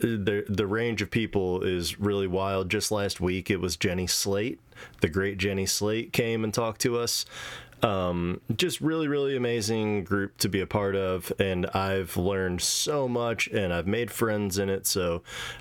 the, the range of people is really wild. Just last week, it was Jenny Slate, the great Jenny Slate came and talked to us. Um, just really, really amazing group to be a part of, and I've learned so much, and I've made friends in it. So, uh,